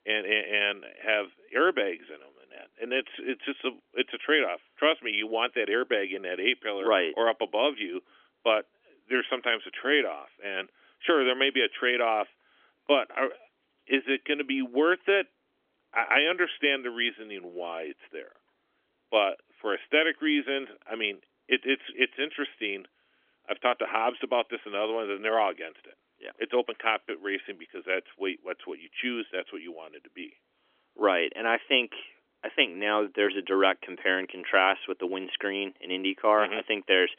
and, and have airbags in them and, that. and it's it's just a it's a trade-off trust me you want that airbag in that a-pillar right. or up above you but there's sometimes a trade-off and sure there may be a trade-off but are, is it going to be worth it I, I understand the reasoning why it's there but for aesthetic reasons i mean it, it's it's interesting i've talked to hobbs about this and other ones and they're all against it yeah it's open cockpit racing because that's what's what, what you choose that's what you want it to be right and i think i think now that there's a direct compare and contrast with the windscreen in indycar mm-hmm. i think there's